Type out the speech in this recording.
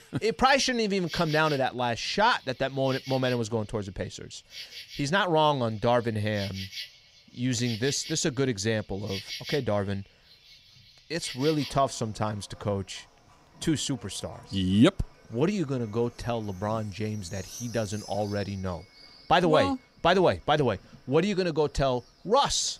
it probably shouldn't even come down to that last shot that that moment momentum was going towards the Pacers. He's not wrong on Darvin Ham using this. This is a good example of, okay, Darvin, it's really tough sometimes to coach two superstars. Yep. What are you going to go tell LeBron James that he doesn't already know? By the well, way, by the way, by the way, what are you going to go tell Russ?